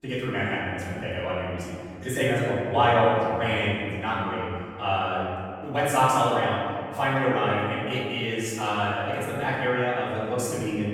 to get through Manhattan in this Winnebago on New Year's Eve. It has taken us a while. It is raining. It's not great., uh, wet socks all around finally arrive. and it is, uh, like it's the back area of what looks to be an